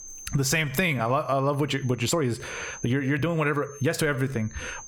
the same thing i, lo- I love what you what your story is you're you're doing whatever yes to everything